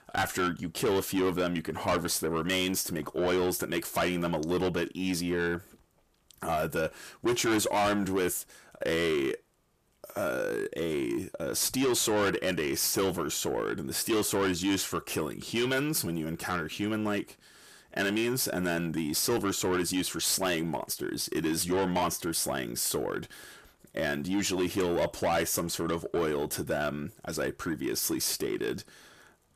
after you kill a few of them, you can harvest their remains to make oils that make fighting them a little bit easier. Uh, the Witcher is armed with a, uh, a a steel sword and a silver sword, and the steel sword is used for killing humans when you encounter human-like enemies, and then the silver sword is used for slaying monsters. It is your monster slaying sword, and usually he'll apply some sort of oil to them, as I previously stated.